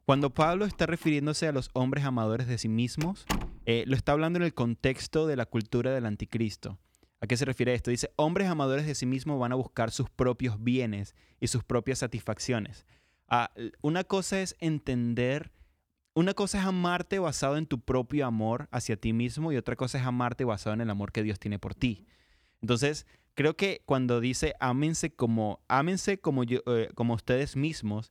Cuando Pablo está refiriéndose a los hombres amadores de sí mismos, eh, lo está hablando en el contexto de la cultura del anticristo. ¿A qué se refiere esto? Dice, hombres amadores de sí mismos van a buscar sus propios bienes y sus propias satisfacciones. Ah, una cosa es entender, una cosa es amarte basado en tu propio amor hacia ti mismo y otra cosa es amarte basado en el amor que Dios tiene por ti. Entonces, creo que cuando dice ámense como, ámense como, yo, eh, como ustedes mismos,